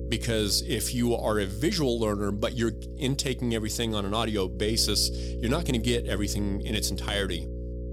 because if you are a visual learner but you're intaking everything on an audio basis you're not going to get everything in its entirety